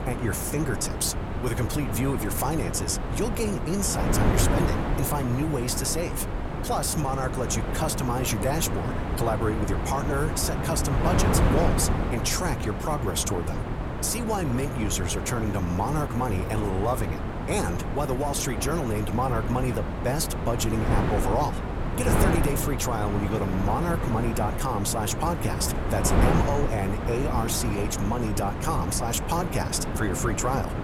at your fingertips. With a complete view of your finances, you'll gain insights on your spending and find new ways to save. Plus, Monarch lets you customize your dashboard, collaborate with your partner, set custom budgets and goals, and track your progress toward them. See why Mint users are turning to Monarch Money and loving it, and why the Wall Street Journal named Monarch Money the best budgeting app overall. Get a 30 day free trial when you go to monarchmoney.com slash podcast. That's M O N A R C H money.com slash podcast for your free trial.